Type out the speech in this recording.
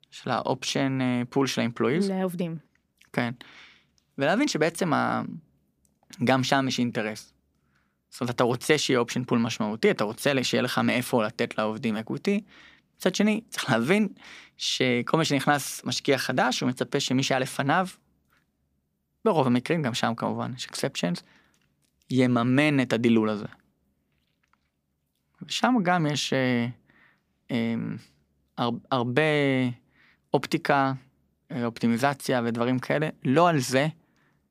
של ה-option-pool של ה לעובדים. כן. ולהבין שבעצם ה... גם שם יש אינטרס. זאת אומרת, אתה רוצה שיהיה אופשן פול משמעותי, אתה רוצה שיהיה לך מאיפה לתת לעובדים אקוטי. מצד שני, צריך להבין שכל מי שנכנס משקיע חדש, הוא מצפה שמי שהיה לפניו, ברוב המקרים, גם שם כמובן יש אקספצ'נס, יממן את הדילול הזה. ושם גם יש אה, אה, הר... הרבה... אופטיקה, אופטימיזציה ודברים כאלה, לא על זה